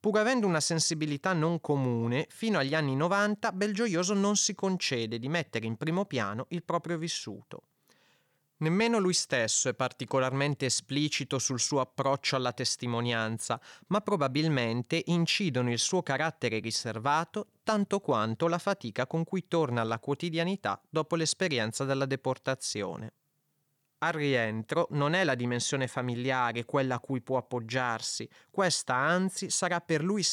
Pur avendo una sensibilità non comune, fino agli anni 90, Belgioioso non si concede di mettere in primo piano il proprio vissuto. Nemmeno lui stesso è particolarmente esplicito sul suo approccio alla testimonianza, ma probabilmente incidono il suo carattere riservato tanto quanto la fatica con cui torna alla quotidianità dopo l'esperienza della deportazione. Al rientro non è la dimensione familiare quella a cui può appoggiarsi, questa anzi sarà per lui